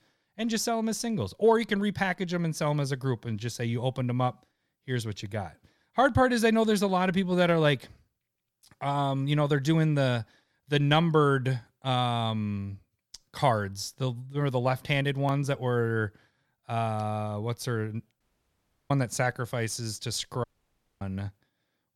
and just sell them as singles. Or you can repackage them and sell them as a group and just say you opened them up. Here's what you got. Hard part is I know there's a lot of people that are like, um, you know, they're doing the the numbered um cards. The the left handed ones that were uh what's her yeah, one that sacrifices to scry one.